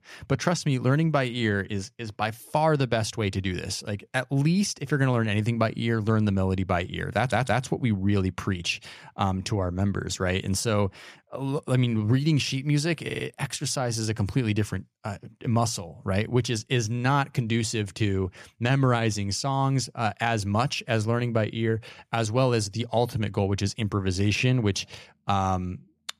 but trust me learning by ear is is by far the best way to do this like at least if you're going to learn anything by ear learn the melody by ear that's what we really preach um to our members right and so I mean reading sheet music it exercises a completely different uh, muscle right which is is not conducive to memorizing songs uh, as much as learning by ear as well as the ultimate goal which is improvisation which um